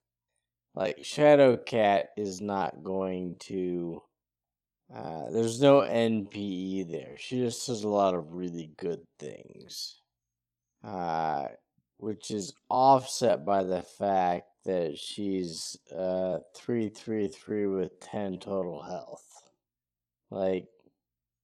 like shadow cat is not going to uh, there's no npe there she just does a lot of really good things uh, which is offset by the fact that she's 333 uh, with 10 total health like